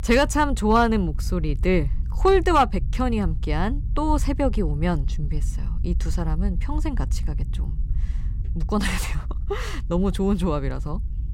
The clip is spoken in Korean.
제가 참 좋아하는 목소리들. 콜드와 백현이 함께한 또 새벽이 오면 준비했어요. 이두 사람은 평생 같이 가게 좀 묶어놔야 돼요. 너무 좋은 조합이라서.